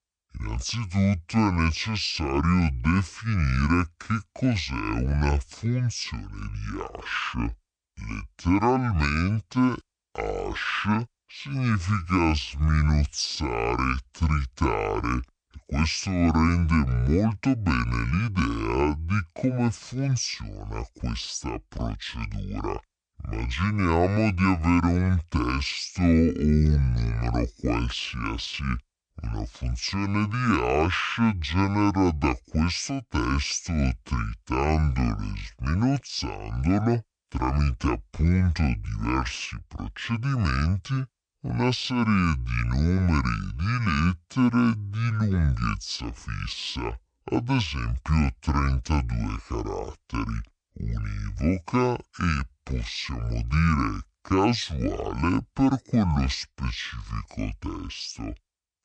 Innanzitutto è necessario definire che cos'è una funzione di hash. Letteralmente hash significa sminuzzare, tritare e questo rende molto bene l'idea di come funziona questa procedura. Immaginiamo di avere un testo o un numero qualsiasi. Una funzione di hash genera da questo testo tritandolo e sminuzzandolo, tramite appunto diversi procedimenti, una serie di numeri e di lettere di lunghezza fissa, ad esempio 32 caratteri, univoca e possiamo dire casuale per quello specifico testo.